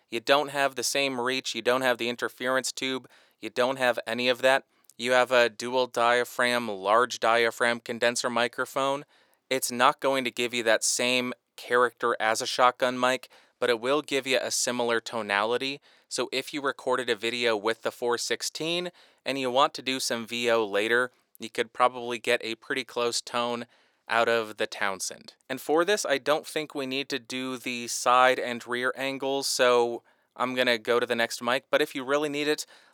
You don't have the same reach, you don't have the interference tube, you don't have any of that. You have a dual diaphragm large diaphragm condenser microphone. It's not going to give you that same character as a shotgun mic, but it will give you a similar tonality. So, if you recorded a video with the 416 and you want to do some VO later, you could probably get a pretty close tone out of the Townsend. And for this, I don't think we need to do the side and rear angles. So, I'm going to go to the next mic. But if you really need it,